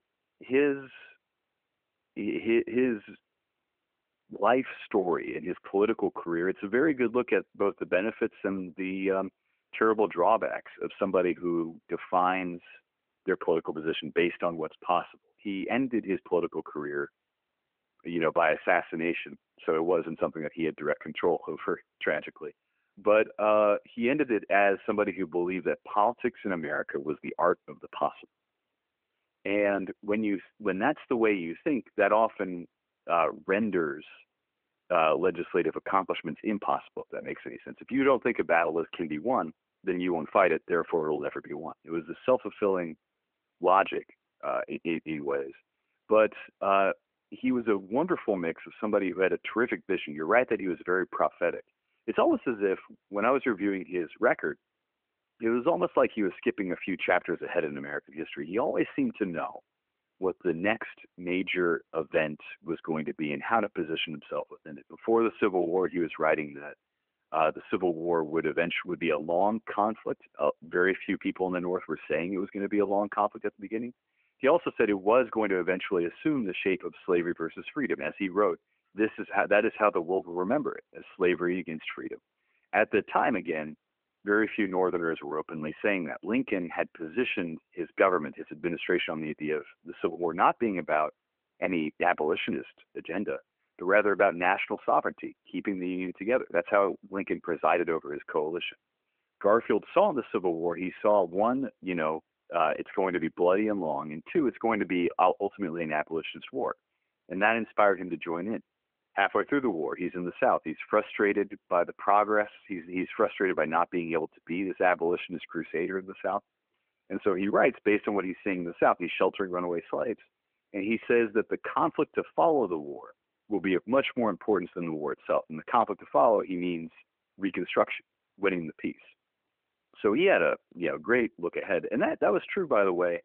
his his life story and his political career it's a very good look at both the benefits and the um terrible drawbacks of somebody who defines their political position based on what's possible. He ended his political career, you know, by assassination. So it wasn't something that he had direct control over. Tragically, but uh, he ended it as somebody who believed that politics in America was the art of the possible. And when you when that's the way you think, that often uh, renders uh, legislative accomplishments impossible. If that makes any sense, if you don't think a battle can be won, then you won't fight it. Therefore, it'll never be won. It was the self fulfilling logic uh, in, in ways but uh, he was a wonderful mix of somebody who had a terrific vision you're right that he was very prophetic it's almost as if when i was reviewing his record it was almost like he was skipping a few chapters ahead in american history he always seemed to know what the next major event was going to be and how to position himself within it before the civil war he was writing that uh, the Civil War would eventually would be a long conflict. Uh, very few people in the North were saying it was going to be a long conflict at the beginning. He also said it was going to eventually assume the shape of slavery versus freedom. as he wrote, this is how, that is how the world will remember it as slavery against freedom At the time again, very few Northerners were openly saying that Lincoln had positioned his government, his administration, on the idea of the Civil War not being about any abolitionist agenda. Rather about national sovereignty, keeping the Union together. That's how Lincoln presided over his coalition. Garfield saw in the Civil War. He saw one, you know, uh, it's going to be bloody and long, and two, it's going to be ultimately an abolitionist war. And that inspired him to join in. Halfway through the war, he's in the South. He's frustrated by the progress, he's, he's frustrated by not being able to be this abolitionist crusader in the South. And so he writes based on what he's seeing in the South, he's sheltering runaway slaves. And he says that the conflict to follow the war. Will be of much more importance than the war itself. And the conflict to follow, he means reconstruction, winning the peace. So he had a you know, great look ahead. And that, that was true, by the way,